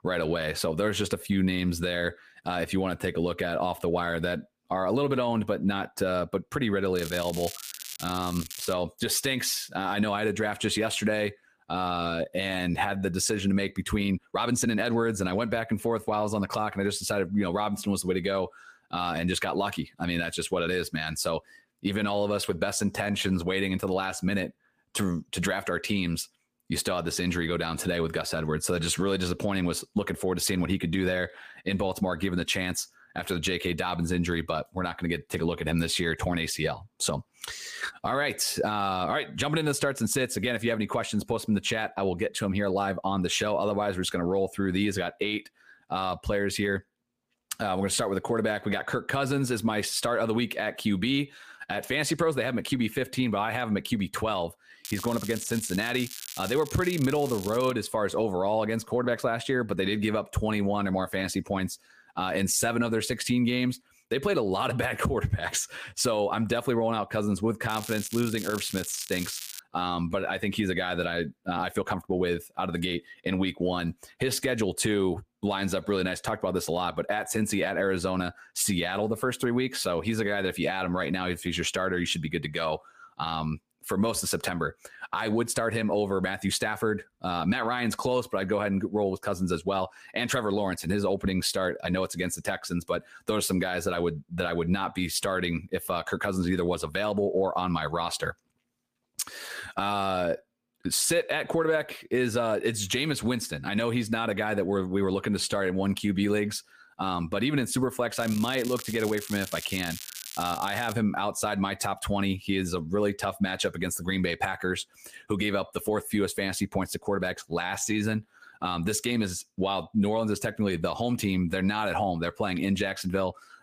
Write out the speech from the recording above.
right away. So there's just a few names there uh, if you want to take a look at off the wire that are a little bit owned, but not uh, but pretty readily available. Um, so just stinks. Uh, I know I had a draft just yesterday uh, and had the decision to make between Robinson and Edwards, and I went back and forth while I was on the clock, and I just decided you know Robinson was the way to go. Uh, and just got lucky. I mean, that's just what it is, man. So even all of us with best intentions waiting until the last minute to to draft our teams, you still had this injury go down today with Gus Edwards. So that's just really disappointing. Was looking forward to seeing what he could do there in Baltimore given the chance after the J.K. Dobbins injury, but we're not going to get to take a look at him this year, torn ACL. So all right. Uh, all right, jumping into the starts and sits. Again, if you have any questions, post them in the chat. I will get to them here live on the show. Otherwise, we're just gonna roll through these. I got eight uh, players here. Uh, we're going to start with a quarterback. We got Kirk Cousins as my start of the week at QB. At Fancy Pros, they have him at QB 15, but I have him at QB 12. He's going up against Cincinnati. Uh, they were pretty middle of the road as far as overall against quarterbacks last year, but they did give up 21 or more fantasy points uh, in seven of their 16 games. They played a lot of bad quarterbacks, so I'm definitely rolling out Cousins with confidence. Losing Irv Smith stinks, um, but I think he's a guy that I uh, I feel comfortable with out of the gate in Week One. His schedule too. Lines up really nice. Talked about this a lot, but at Cincy, at Arizona, Seattle, the first three weeks. So he's a guy that if you add him right now, if he's your starter, you should be good to go um, for most of September. I would start him over Matthew Stafford. Uh, Matt Ryan's close, but I'd go ahead and roll with Cousins as well and Trevor Lawrence and his opening start. I know it's against the Texans, but those are some guys that I would that I would not be starting if uh, Kirk Cousins either was available or on my roster. Uh, Sit at quarterback is uh it's Jameis Winston. I know he's not a guy that we're, we were looking to start in one QB leagues, um, but even in Superflex, I might look to get away from him if I can. Uh, I have him outside my top twenty. He is a really tough matchup against the Green Bay Packers, who gave up the fourth fewest fantasy points to quarterbacks last season. Um, this game is while New Orleans is technically the home team, they're not at home. They're playing in Jacksonville